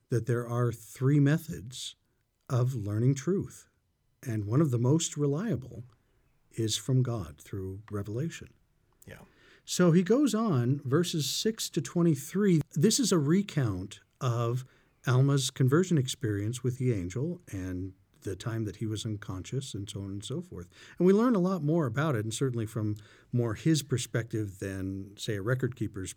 that there are three methods of learning truth. And one of the most reliable is from God through revelation. So he goes on, verses 6 to 23. This is a recount of Alma's conversion experience with the angel and the time that he was unconscious and so on and so forth. And we learn a lot more about it, and certainly from more his perspective than, say, a record keeper's